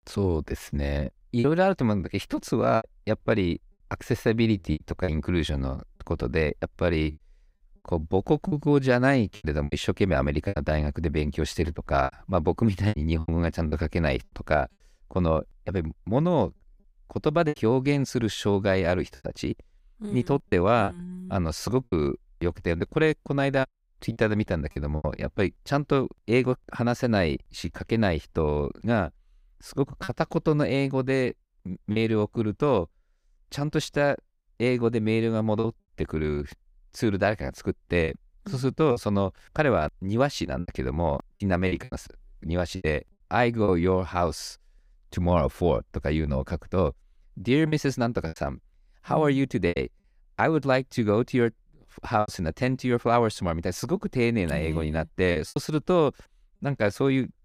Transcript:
そうですね。いろいろあると思うんだけど、一つは、やっぱり、アクセサビリティとかインクルージョンのことで、やっぱり母国語じゃないけれども、一生懸命アメリカの大学で勉強してるとか、まあ、僕みたいに日本語がちゃんと書けない人とか、この、やっぱりものを言葉で表現する障害ある人たちにとっては、うん、あの、すごく良くて、で、これ、この間、ツイッターで見たんだけども、やっぱりちゃんと英語話せないし、書けない人が、すごく片言の英語でメールを送ると、ちゃんとした英語でメールが戻ってくるツール誰かが作って、そうすると、その、彼は庭師なんだけども、ティナアメリカの庭師で、I go your house tomorrow for とかいうのを書くと、Dear Mrs. なんとかさん how are you today?I would like to go to your house and attend to your flowers tomorrow みたいな、すごく丁寧な英語になって、そうすると、なんかそういう